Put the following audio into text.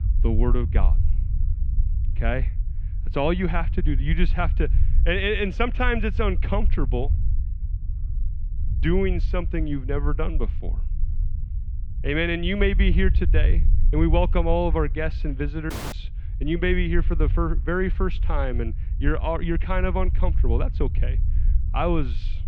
the word of god okay that's all you have to do you just have to and, and sometimes it's uncomfortable doing something you've never done before amen and you may be here today and we welcome all of our guests and visitors and you may be here for the fir- very first time and you're you're kind of uncomfortable that's okay i was